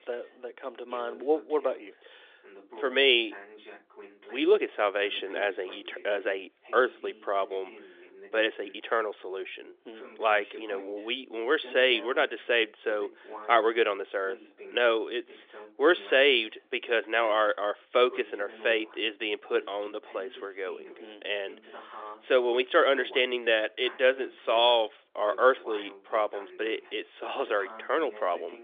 that that come to mind. What What about you? For me, we look at salvation as a as a earthly problem, but it's a eternal solution. Mm-hmm. Like you know, when we when we're saved, we're not just saved. So all right, we're good on this earth. No, it's. We're saved because now our, our focus and our faith is being put on the place we're going. Mm-hmm. And so when we start understanding that it doesn't solve our earthly problems, but it, it solves our eternal problem,